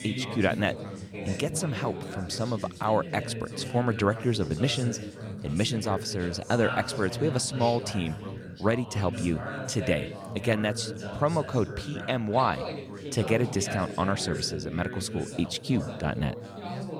and get some help from some of our experts, former directors of admissions, admissions officers, other experts. We have a small team ready to help you today. Again, that's promo code PMY to get a discount on our services at medicalschoolhq.net.